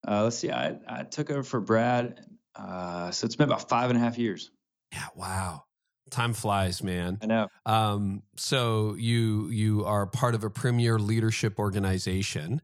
uh, let's see I, I took over for brad uh, so it's been about five and a half years yeah wow Time flies, man. I know. Um, so you you are part of a premier leadership organization,